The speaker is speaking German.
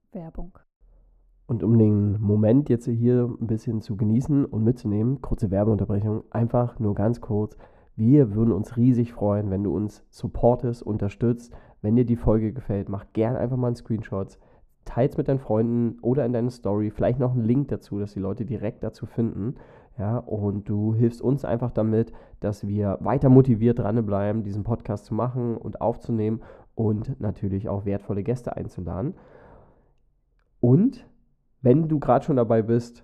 Werbung. Und um den Moment jetzt hier ein bisschen zu genießen und mitzunehmen, kurze Werbeunterbrechung, einfach nur ganz kurz, wir würden uns riesig freuen, wenn du uns supportest, unterstützt, wenn dir die Folge gefällt, mach gern einfach mal einen Screenshots, Screenshot, teils mit deinen Freunden oder in deiner Story, vielleicht noch einen Link dazu, dass die Leute direkt dazu finden. Ja, und du hilfst uns einfach damit, dass wir weiter motiviert dranbleiben, diesen Podcast zu machen und aufzunehmen. Und natürlich auch wertvolle Gäste einzuladen. Und wenn du gerade schon dabei bist